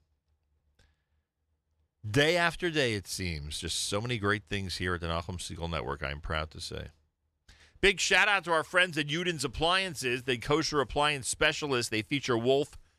Day after day, it seems. Just so many great things here at the Nahum Siegel Network, I am proud to say. Big shout out to our friends at Uden's Appliances. They kosher appliance specialist. They feature Wolf